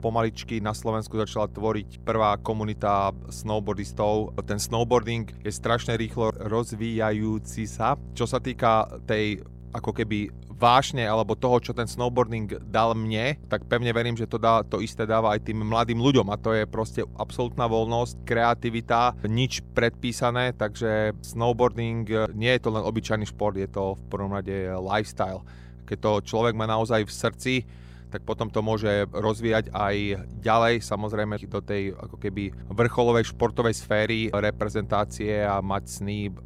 pomaličky na Slovensku začala tvoriť prvá komunita snowboardistov. Ten snowboarding je strašne rýchlo rozvíjajúci sa. Čo sa týka tej ako keby vášne, alebo toho, čo ten snowboarding dal mne, tak pevne verím, že to, dá, to isté dáva aj tým mladým ľuďom a to je proste absolútna voľnosť, kreativita, nič predpísané, takže snowboarding nie je to len obyčajný šport, je to v prvom rade lifestyle. Keď to človek má naozaj v srdci tak potom to môže rozvíjať aj ďalej, samozrejme do tej ako keby vrcholovej športovej sféry reprezentácie a mať sní